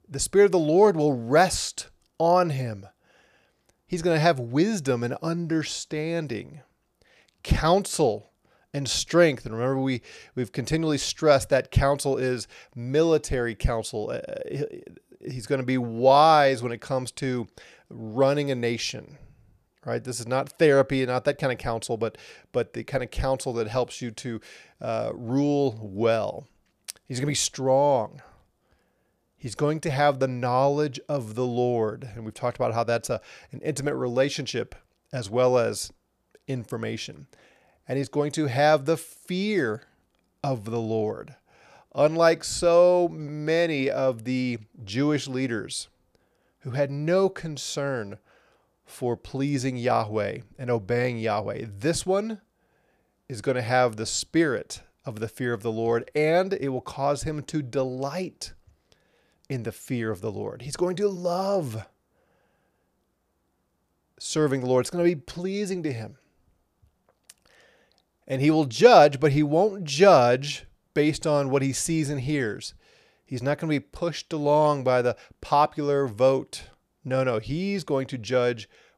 the Spirit of the Lord will rest on him. He's going to have wisdom and understanding, counsel and strength. And remember, we have continually stressed that counsel is military counsel. He's going to be wise when it comes to running a nation, right? This is not therapy, not that kind of counsel, but but the kind of counsel that helps you to uh, rule well. He's going to be strong. He's going to have the knowledge of the Lord. And we've talked about how that's a, an intimate relationship as well as information. And he's going to have the fear of the Lord. Unlike so many of the Jewish leaders who had no concern for pleasing Yahweh and obeying Yahweh, this one is going to have the spirit of the fear of the Lord and it will cause him to delight. In the fear of the Lord. He's going to love serving the Lord. It's going to be pleasing to him. And he will judge, but he won't judge based on what he sees and hears. He's not going to be pushed along by the popular vote. No, no. He's going to judge